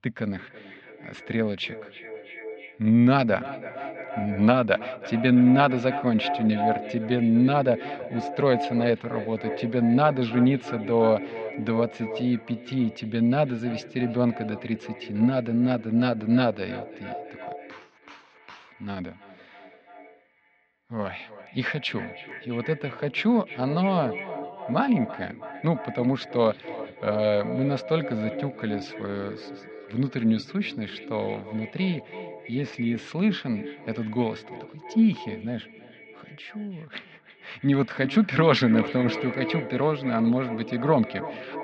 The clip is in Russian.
стрелочек «надо», надо, тебе надо закончить универ, тебе надо устроиться на эту работу, тебе надо жениться до 25, тебе надо завести ребенка до 30. Надо, надо, надо, надо. И вот ты такой, пф, пф, пф, надо. Ой. И хочу. И вот это хочу оно маленькое. Ну, потому что э, мы настолько затюкали свою внутреннюю сущность, что внутри, если слышен, этот голос, он такой тихий, знаешь, хочу. Не вот «хочу пирожное», потому что «хочу пирожное», оно может быть и громким.